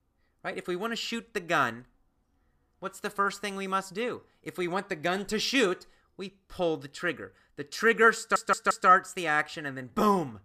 Right? If we want to shoot the gun, what's the first thing we must do? If we want the gun to shoot, we pull the trigger. The trigger starts the action and then boom,